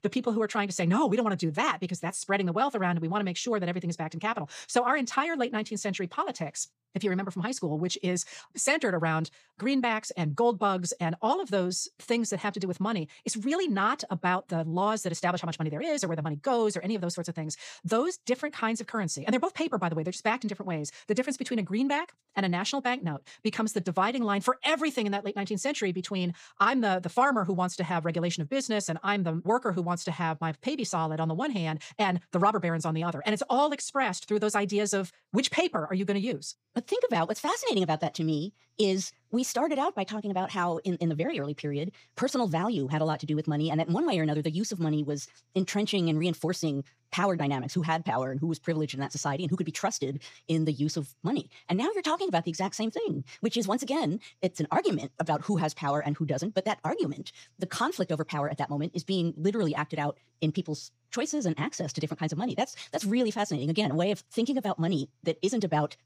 the people who are trying to say, no, we don't want to do that because that's spreading the wealth around, and we want to make sure that everything is backed in capital. So, our entire late 19th century politics, if you remember from high school, which is centered around greenbacks and gold bugs and all of those things that have to do with money it's really not about the laws that establish how much money there is or where the money goes or any of those sorts of things those different kinds of currency and they're both paper by the way they're just backed in different ways the difference between a greenback and a national banknote becomes the dividing line for everything in that late nineteenth century between I'm the, the farmer who wants to have regulation of business, and I'm the worker who wants to have my pay be solid on the one hand, and the robber barons on the other. And it's all expressed through those ideas of which paper are you going to use. But think about what's fascinating about that to me is we started out by talking about how in, in the very early period. Personal value had a lot to do with money, and that in one way or another, the use of money was entrenching and reinforcing power dynamics who had power and who was privileged in that society and who could be trusted in the use of money. And now you're talking about the exact same thing, which is once again, it's an argument about who has power and who doesn't. But that argument, the conflict over power at that moment, is being literally acted out in people's choices and access to different kinds of money. That's that's really fascinating. Again, a way of thinking about money that isn't about